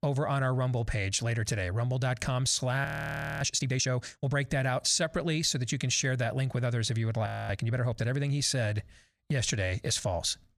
over on our Rumble page later today. Rumble.com/slash/SteveDayShow. We'll break that out separately so that you can share that link with others if you would like. And you better hope that everything he said yesterday is false.